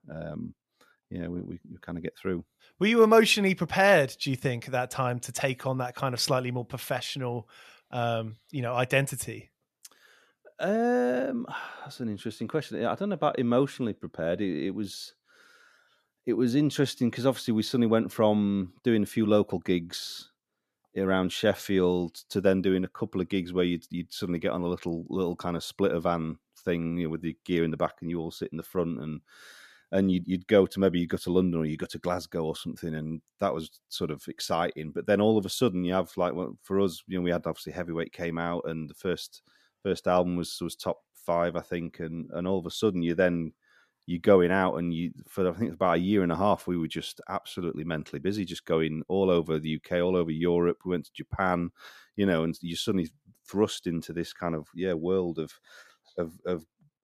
um yeah, we, we, we kind of get through. Were you emotionally prepared, do you think, at that time to take on that kind of slightly more professional, um, you know, identity? Um, that's an interesting question. I don't know about emotionally prepared. It, it was it was interesting because obviously we suddenly went from doing a few local gigs around Sheffield to then doing a couple of gigs where you'd, you'd suddenly get on a little, little kind of splitter van thing you know, with the gear in the back and you all sit in the front and, and you'd, you'd go to maybe you go to London or you go to Glasgow or something, and that was sort of exciting. But then all of a sudden, you have like well, for us, you know, we had obviously Heavyweight came out, and the first first album was was top five, I think. And and all of a sudden, you are then you're going out, and you for I think it's about a year and a half, we were just absolutely mentally busy, just going all over the UK, all over Europe. We went to Japan, you know, and you suddenly thrust into this kind of yeah world of of of.